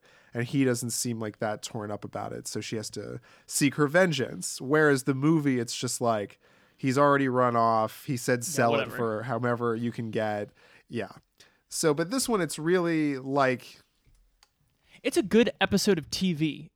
and he doesn't seem like that torn up about it so she has to seek her vengeance whereas the movie it's just like he's already run off he said sell yeah, it for however you can get yeah so but this one it's really like it's a good episode of TV.